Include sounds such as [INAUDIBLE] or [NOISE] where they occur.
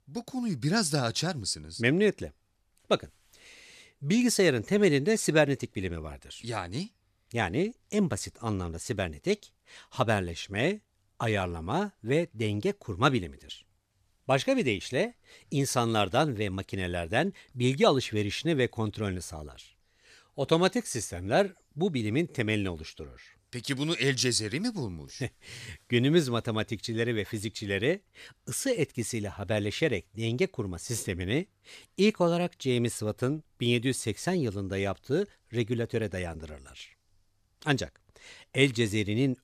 bu konuyu biraz daha açar mısınız? Memnuniyetle. Bakın, bilgisayarın temelinde sibernetik bilimi vardır. Yani? Yani en basit anlamda sibernetik haberleşme, ayarlama ve denge kurma bilimidir. Başka bir deyişle insanlardan ve makinelerden bilgi alışverişini ve kontrolünü sağlar. Otomatik sistemler bu bilimin temelini oluşturur. Peki bunu El Cezeri mi bulmuş? [LAUGHS] Günümüz matematikçileri ve fizikçileri ısı etkisiyle haberleşerek denge kurma sistemini ilk olarak James Watt'ın 1780 yılında yaptığı regülatöre dayandırırlar ancak El Cezeri'nin